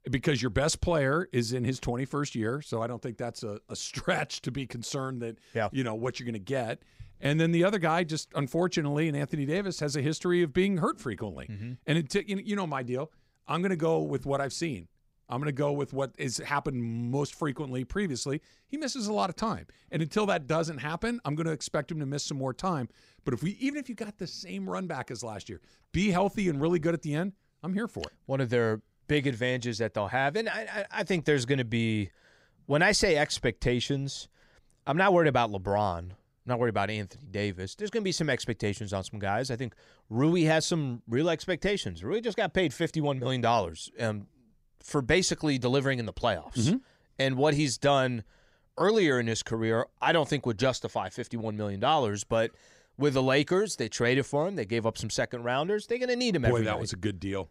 because your best player is in his 21st year so i don't think that's a, a stretch to be concerned that yeah. you know what you're going to get and then the other guy just unfortunately and anthony davis has a history of being hurt frequently mm-hmm. and t- you know my deal i'm going to go with what i've seen I'm going to go with what has happened most frequently previously. He misses a lot of time, and until that doesn't happen, I'm going to expect him to miss some more time. But if we, even if you got the same run back as last year, be healthy and really good at the end, I'm here for it. One of their big advantages that they'll have, and I, I think there's going to be, when I say expectations, I'm not worried about LeBron, I'm not worried about Anthony Davis. There's going to be some expectations on some guys. I think Rui has some real expectations. Rui just got paid fifty-one million dollars, and. For basically delivering in the playoffs, mm-hmm. and what he's done earlier in his career, I don't think would justify fifty-one million dollars. But with the Lakers, they traded for him. They gave up some second rounders. They're going to need him. Boy, every that night. was a good deal.